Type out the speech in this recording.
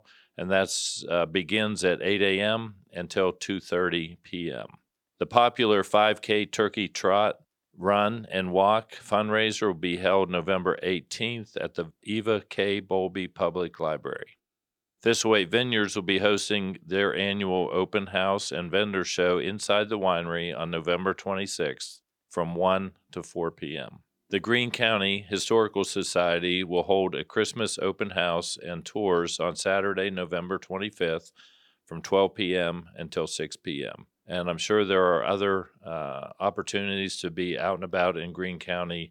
and that uh, begins at 8 a.m. until 2.30 p.m. The popular 5K Turkey Trot Run and Walk fundraiser will be held November 18th at the Eva K. Bowlby Public Library. Thistleweight Vineyards will be hosting their annual open house and vendor show inside the winery on November 26th from 1 to 4 p.m. The Green County Historical Society will hold a Christmas open house and tours on Saturday, November twenty-fifth, from twelve p.m. until six p.m. And I'm sure there are other uh, opportunities to be out and about in Green County